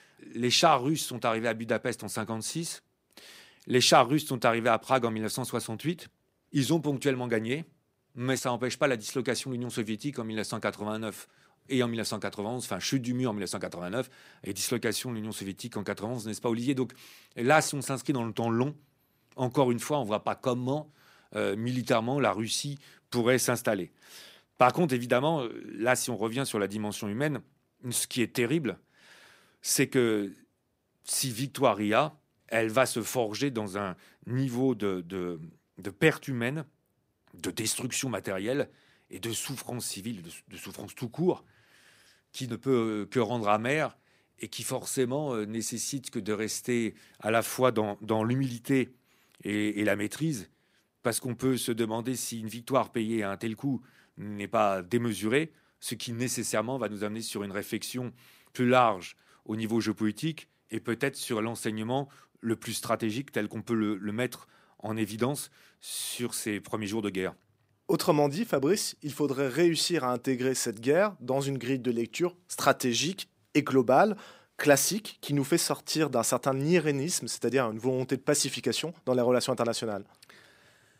Les chars russes sont arrivés à Budapest en 1956. Les chars russes sont arrivés à Prague en 1968. Ils ont ponctuellement gagné, mais ça n'empêche pas la dislocation de l'Union soviétique en 1989 et en 1991. Enfin, chute du mur en 1989 et dislocation de l'Union soviétique en 1991, n'est-ce pas, Olivier Donc là, si on s'inscrit dans le temps long, encore une fois, on ne voit pas comment. Euh, militairement, la Russie pourrait s'installer. Par contre, évidemment, là, si on revient sur la dimension humaine, ce qui est terrible, c'est que si Victoria, elle va se forger dans un niveau de, de, de perte humaine, de destruction matérielle et de souffrance civile, de, de souffrance tout court, qui ne peut que rendre amère et qui forcément euh, nécessite que de rester à la fois dans, dans l'humilité et, et la maîtrise, parce qu'on peut se demander si une victoire payée à un tel coût n'est pas démesurée, ce qui nécessairement va nous amener sur une réflexion plus large au niveau géopolitique et peut-être sur l'enseignement le plus stratégique tel qu'on peut le, le mettre en évidence sur ces premiers jours de guerre. Autrement dit, Fabrice, il faudrait réussir à intégrer cette guerre dans une grille de lecture stratégique et globale, classique, qui nous fait sortir d'un certain irénisme, c'est-à-dire une volonté de pacification dans les relations internationales.